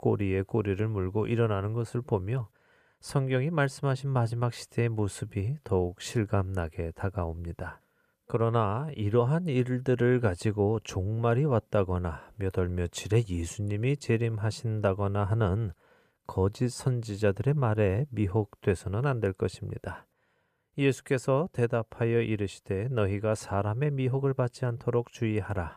꼬리를 물고 일어나는 것을 보며 성경이 말씀하신 마지막 시대의 모습이 더욱 실감나게 다가옵니다. 그러나 이러한 일들을 가지고 종말이 왔다거나 몇월 며칠에 예수님이 재림하신다거나 하는 거짓 선지자들의 말에 미혹돼서는 안될 것입니다. 예수께서 대답하여 이르시되 너희가 사람의 미혹을 받지 않도록 주의하라